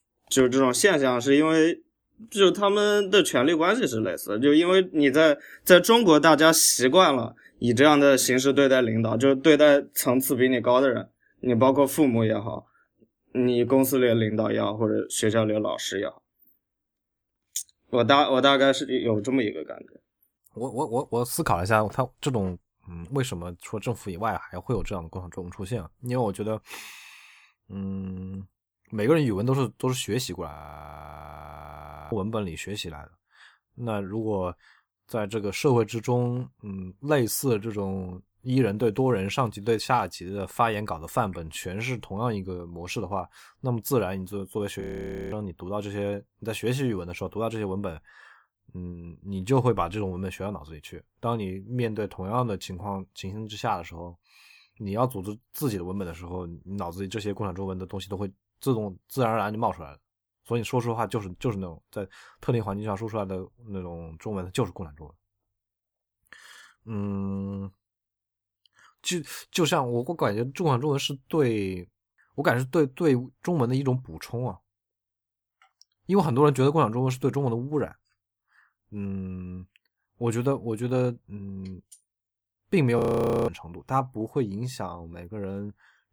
就是这种现象，是因为就他们的权力关系是类似的。就因为你在在中国，大家习惯了以这样的形式对待领导，就是对待层次比你高的人，你包括父母也好。你公司里领导要，或者学校里老师要，我大我大概是有这么一个感觉。我我我我思考一下，他这种嗯，为什么说政府以外还会有这样的过程中出现？因为我觉得，嗯，每个人语文都是都是学习过来文文本里学习来的。那如果在这个社会之中，嗯，类似这种。一人对多人，上级对下级的发言稿的范本，全是同样一个模式的话，那么自然，你作作为学生，你读到这些，你在学习语文的时候，读到这些文本，嗯，你就会把这种文本学到脑子里去。当你面对同样的情况情形之下的时候，你要组织自己的文本的时候，你脑子里这些共产中文的东西都会自动自然而然就冒出来了。所以，你说出的话就是就是那种在特定环境下说出来的那种中文，就是共产中文。嗯。就就像我，我感觉共享中文是对，我感觉是对对中文的一种补充啊，因为很多人觉得共享中文是对中文的污染，嗯，我觉得我觉得嗯，并没有的程度，它不会影响每个人